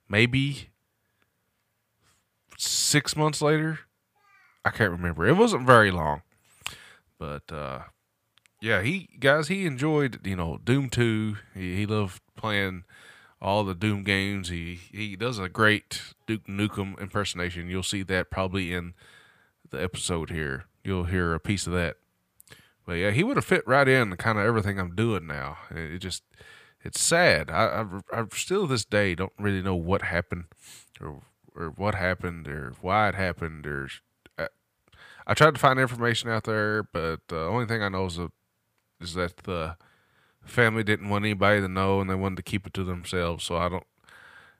maybe six months later. I can't remember. It wasn't very long, but, uh, yeah, he guys he enjoyed you know Doom Two. He he loved playing all the Doom games. He he does a great Duke Nukem impersonation. You'll see that probably in the episode here. You'll hear a piece of that. But yeah, he would have fit right in, the kind of everything I'm doing now. It just it's sad. I I I'm still this day don't really know what happened or or what happened or why it happened. Or I, I tried to find information out there, but the only thing I know is the that the family didn't want anybody to know and they wanted to keep it to themselves so I don't